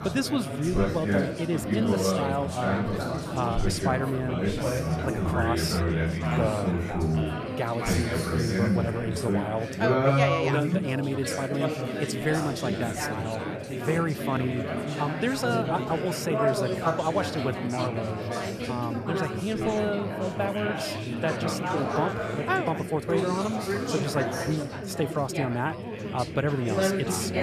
but this was really well done it is in the style of uh the spider-man like across the galaxy universe whatever into the wild oh okay, what, yeah yeah yeah the, the animated spider-man it's very much like that style very funny um there's a i, I will say there's a couple i watched it with marlowe um there's a handful of of bad words that just, you know, bump uh-huh. like oh, bump okay. a fourth grader on them. So just like be stay frosty on that. Uh, but everything else it's